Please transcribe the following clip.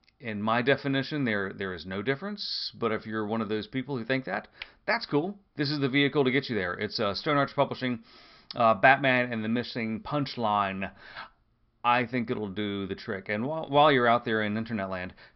in my definition, there there is no difference. But if you're one of those people who think that, that's cool. This is the vehicle to get you there. It's a uh, Stone Arch Publishing, uh, Batman and the Missing Punchline i think it'll do the trick and while, while you're out there in internet land